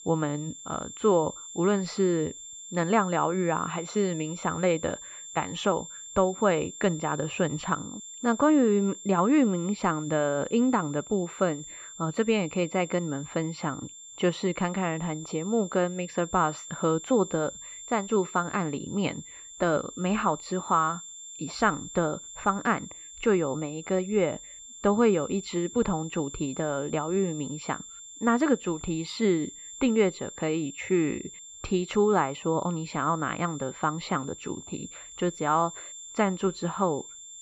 我们呃做，无论是能量疗愈啊，还是冥想类的感受，都会更加的顺畅。那关于疗愈冥想的音档的部分，呃，这边也可以再跟你们分享，就是侃侃人谈节目跟 Mixer b u s 合作的赞助方案里面的美好之花以上的方案，就有每一个月都会有一支不同主题的疗愈冥想。那这个主题是订阅者可以去。提出来说哦，你想要哪样的方向的主题？就只要赞助之后